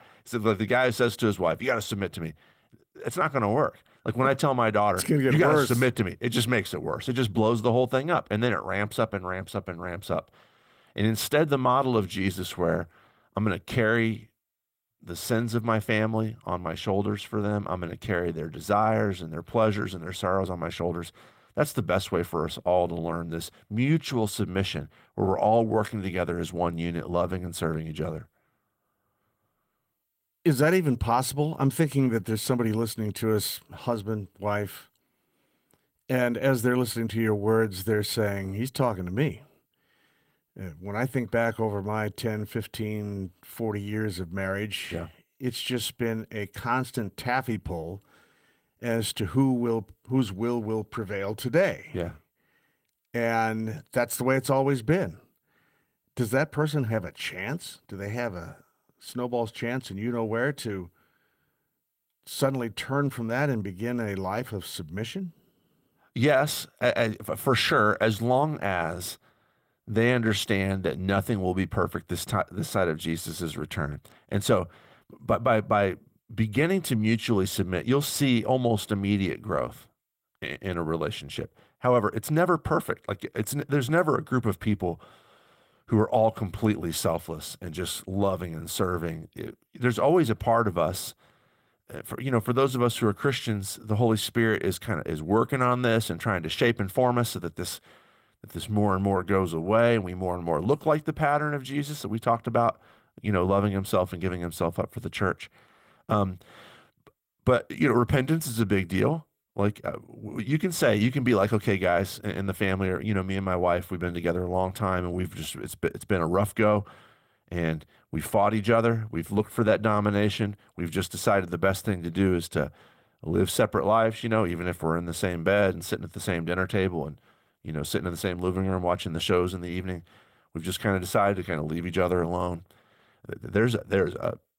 so like the guy who says to his wife, "You got to submit to me." It's not going to work. Like when I tell my daughter, "You got to submit to me," it just makes it worse. It just blows the whole thing up, and then it ramps up and ramps up and ramps up. And instead, the model of Jesus, where I'm going to carry the sins of my family on my shoulders for them. I'm going to carry their desires and their pleasures and their sorrows on my shoulders. That's the best way for us all to learn this mutual submission where we're all working together as one unit, loving and serving each other. Is that even possible? I'm thinking that there's somebody listening to us husband, wife and as they're listening to your words, they're saying, He's talking to me when i think back over my 10 15 40 years of marriage yeah. it's just been a constant taffy pull as to who will whose will will prevail today yeah and that's the way it's always been does that person have a chance do they have a snowball's chance and you know where to suddenly turn from that and begin a life of submission yes I, I, for sure as long as They understand that nothing will be perfect this time this side of Jesus' return. And so by by by beginning to mutually submit, you'll see almost immediate growth in a relationship. However, it's never perfect. Like it's there's never a group of people who are all completely selfless and just loving and serving. There's always a part of us for you know, for those of us who are Christians, the Holy Spirit is kind of is working on this and trying to shape and form us so that this this more and more goes away, and we more and more look like the pattern of Jesus that we talked about. You know, loving himself and giving himself up for the church. Um, but you know, repentance is a big deal. Like uh, you can say, you can be like, okay, guys in the family, or you know, me and my wife, we've been together a long time, and we've just it's been, it's been a rough go, and we have fought each other. We've looked for that domination. We've just decided the best thing to do is to live separate lives. You know, even if we're in the same bed and sitting at the same dinner table and. You know, sitting in the same living room, watching the shows in the evening, we've just kind of decided to kind of leave each other alone. There's a, there's a